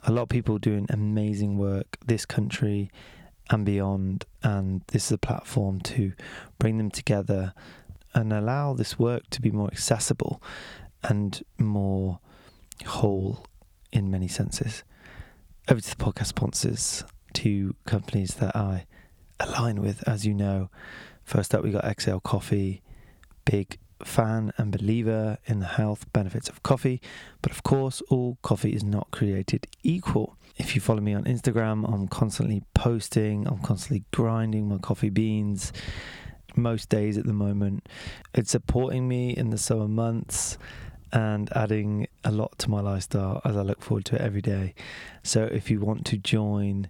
a lot of people doing amazing work this country and beyond, and this is a platform to bring them together and allow this work to be more accessible and more whole in many senses over to the podcast sponsors two companies that i align with as you know first up we got xl coffee big fan and believer in the health benefits of coffee but of course all coffee is not created equal if you follow me on instagram i'm constantly posting i'm constantly grinding my coffee beans most days at the moment it's supporting me in the summer months and adding a lot to my lifestyle as I look forward to it every day. So, if you want to join